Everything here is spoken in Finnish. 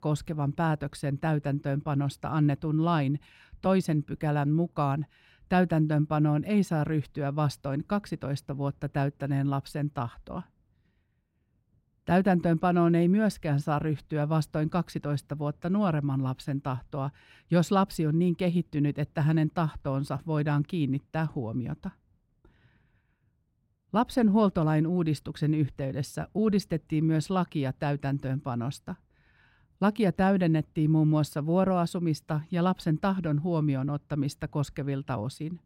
koskevan päätöksen täytäntöönpanosta annetun lain toisen pykälän mukaan täytäntöönpanoon ei saa ryhtyä vastoin 12 vuotta täyttäneen lapsen tahtoa. Täytäntöönpanoon ei myöskään saa ryhtyä vastoin 12 vuotta nuoremman lapsen tahtoa, jos lapsi on niin kehittynyt, että hänen tahtoonsa voidaan kiinnittää huomiota. Lapsen huoltolain uudistuksen yhteydessä uudistettiin myös lakia täytäntöönpanosta. Lakia täydennettiin muun muassa vuoroasumista ja lapsen tahdon huomioon ottamista koskevilta osin.